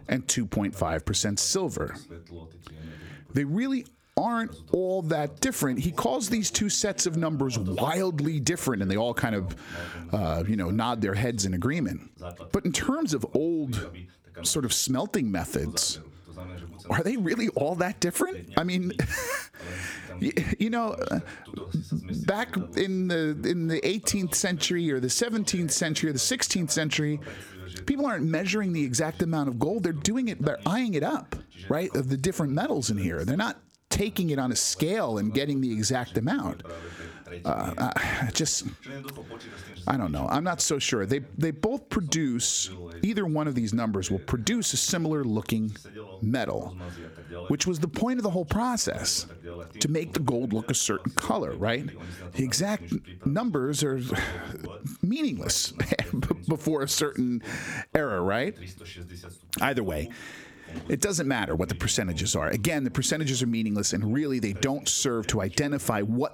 and 2.5% silver. They really aren't all that different he calls these two sets of numbers wildly different and they all kind of uh, you know nod their heads in agreement but in terms of old sort of smelting methods are they really all that different i mean you, you know back in the in the 18th century or the 17th century or the 16th century people aren't measuring the exact amount of gold they're doing it they're eyeing it up right of the different metals in here they're not taking it on a scale and getting the exact amount uh, I just i don't know i'm not so sure they, they both produce either one of these numbers will produce a similar looking metal which was the point of the whole process to make the gold look a certain color right the exact numbers are meaningless before a certain error right either way it doesn't matter what the percentages are. Again, the percentages are meaningless and really they don't serve to identify what